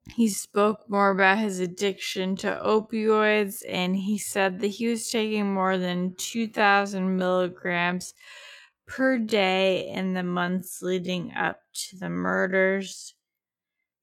He spoke more about his addiction to opioids and he said that he was taking more than 2,000 milligrams per day in the months leading up to the murders.